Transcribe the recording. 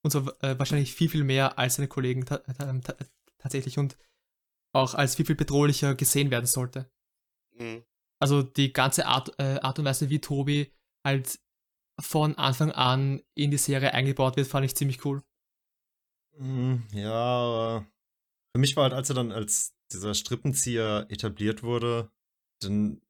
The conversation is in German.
Und zwar äh, wahrscheinlich viel, viel mehr als seine Kollegen ta- ta- ta- tatsächlich und auch als viel, viel bedrohlicher gesehen werden sollte. Mhm. Also die ganze Art, äh, Art und Weise, wie Tobi halt von Anfang an in die Serie eingebaut wird, fand ich ziemlich cool. Mm, ja, für mich war halt, als er dann als dieser Strippenzieher etabliert wurde, dann